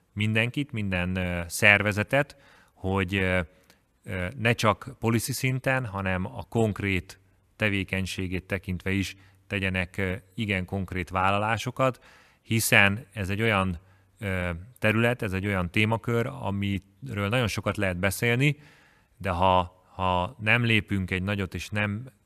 mindenkit, minden szervezetet, hogy ne csak policy szinten, hanem a konkrét tevékenységét tekintve is tegyenek igen konkrét vállalásokat, hiszen ez egy olyan terület, ez egy olyan témakör, amiről nagyon sokat lehet beszélni, de ha, ha nem lépünk egy nagyot és nem